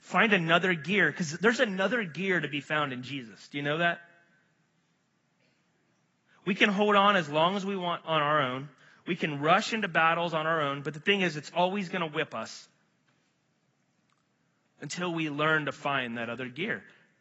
find another gear, because there's another gear to be found in Jesus. Do you know that? We can hold on as long as we want on our own. We can rush into battles on our own, but the thing is, it's always gonna whip us until we learn to find that other gear.